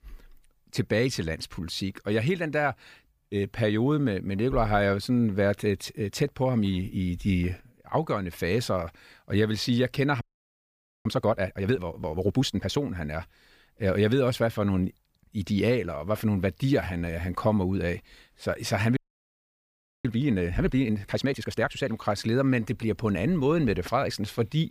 tilbage til landspolitik. Og jeg ja, hele den der periode med Nikolaj har jeg jo sådan været tæt på ham i, i de afgørende faser, og jeg vil sige, jeg kender ham så godt, og jeg ved, hvor, hvor, hvor robust en person han er. Og jeg ved også, hvad for nogle idealer, og hvad for nogle værdier han, han kommer ud af. Så, så han, vil blive en, han vil blive en karismatisk og stærk socialdemokratisk leder, men det bliver på en anden måde end Mette Frederiksen, fordi